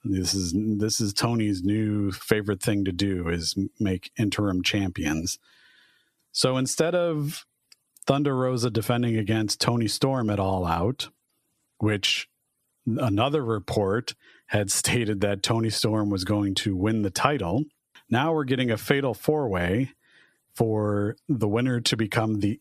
this is this is tony's new favorite thing to do is make interim champions so instead of thunder rosa defending against tony storm at all out which another report had stated that tony storm was going to win the title now we're getting a fatal four way for the winner to become the